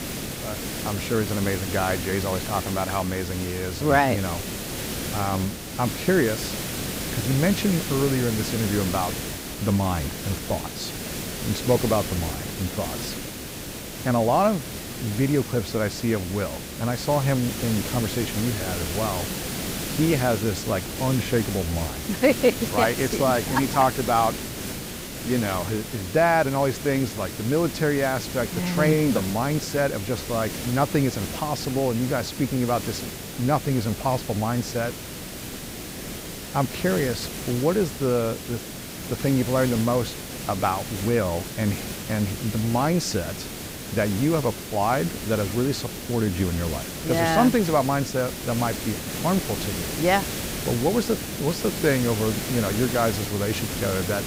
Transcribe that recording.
uh, I'm sure he's an amazing guy. Jay's always talking about how amazing he is. And, right. You know, um, I'm curious because you mentioned earlier in this interview about the mind and thoughts. You spoke about the mind and thoughts. And a lot of video clips that I see of Will, and I saw him in the conversation you had as well, he has this like unshakable mind. right. yes, it's like, does. and he talked about, you know his dad and all these things like the military aspect the yeah. training the mindset of just like nothing is impossible and you guys speaking about this nothing is impossible mindset I'm curious what is the, the the thing you've learned the most about will and and the mindset that you have applied that has really supported you in your life because yeah. there's some things about mindset that might be harmful to you yeah but what was the what's the thing over you know your guys' relationship together that